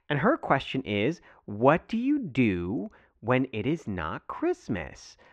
and her question is, what do you do when it is not Christmas?